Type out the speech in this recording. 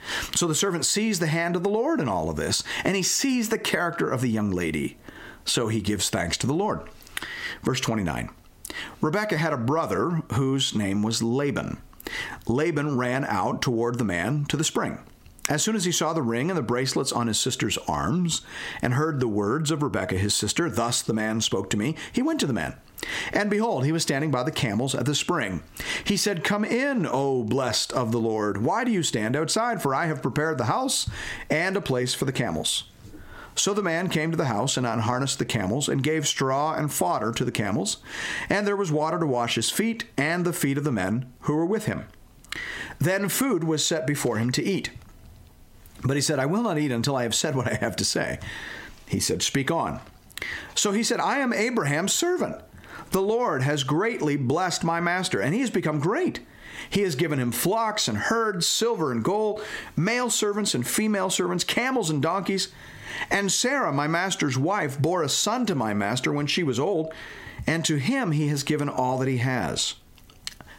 so the servant sees the hand of the lord in all of this and he sees the character of the young lady so he gives thanks to the lord verse 29 rebecca had a brother whose name was laban laban ran out toward the man to the spring as soon as he saw the ring and the bracelets on his sister's arms and heard the words of Rebekah his sister, Thus the man spoke to me. He went to the man. And behold, he was standing by the camels at the spring. He said, Come in, O blessed of the Lord. Why do you stand outside? For I have prepared the house and a place for the camels. So the man came to the house and unharnessed the camels and gave straw and fodder to the camels. And there was water to wash his feet and the feet of the men who were with him. Then food was set before him to eat. But he said, I will not eat until I have said what I have to say. He said, Speak on. So he said, I am Abraham's servant. The Lord has greatly blessed my master, and he has become great. He has given him flocks and herds, silver and gold, male servants and female servants, camels and donkeys. And Sarah, my master's wife, bore a son to my master when she was old, and to him he has given all that he has.